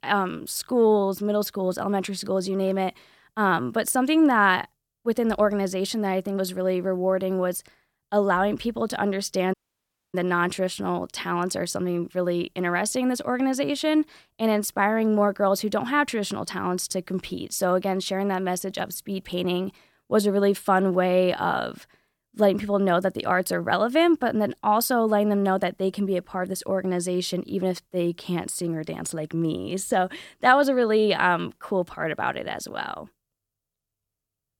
um, schools, middle schools, elementary schools, you name it. Um, but something that Within the organization, that I think was really rewarding was allowing people to understand that non traditional talents are something really interesting in this organization and inspiring more girls who don't have traditional talents to compete. So, again, sharing that message of speed painting was a really fun way of letting people know that the arts are relevant, but then also letting them know that they can be a part of this organization even if they can't sing or dance like me. So, that was a really um, cool part about it as well